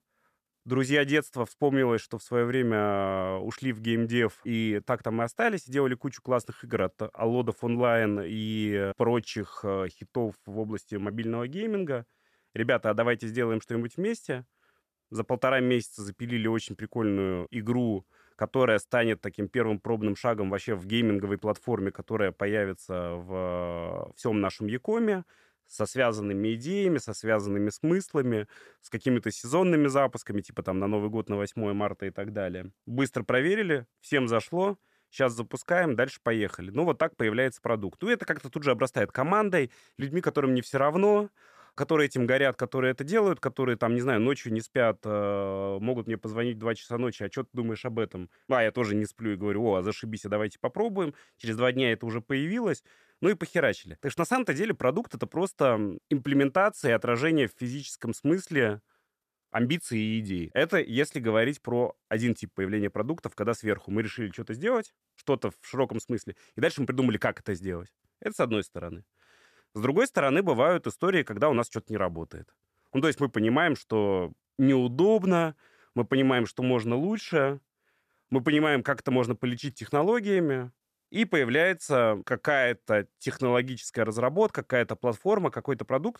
Друзья детства вспомнилось, что в свое время ушли в геймдев и так там и остались. Делали кучу классных игр от алодов Онлайн и прочих хитов в области мобильного гейминга. Ребята, а давайте сделаем что-нибудь вместе. За полтора месяца запилили очень прикольную игру, которая станет таким первым пробным шагом вообще в гейминговой платформе, которая появится в всем нашем Якоме со связанными идеями, со связанными смыслами, с какими-то сезонными запусками, типа там на Новый год, на 8 марта и так далее. Быстро проверили, всем зашло, сейчас запускаем, дальше поехали. Ну вот так появляется продукт. И ну, это как-то тут же обрастает командой, людьми, которым не все равно, которые этим горят, которые это делают, которые там, не знаю, ночью не спят, могут мне позвонить в 2 часа ночи, а что ты думаешь об этом? А я тоже не сплю и говорю, о, а зашибись, а давайте попробуем. Через 2 дня это уже появилось. Ну и похерачили. Так что на самом-то деле продукт – это просто имплементация и отражение в физическом смысле амбиции и идей. Это если говорить про один тип появления продуктов, когда сверху мы решили что-то сделать, что-то в широком смысле, и дальше мы придумали, как это сделать. Это с одной стороны. С другой стороны, бывают истории, когда у нас что-то не работает. Ну, то есть мы понимаем, что неудобно, мы понимаем, что можно лучше, мы понимаем, как это можно полечить технологиями и появляется какая-то технологическая разработка, какая-то платформа, какой-то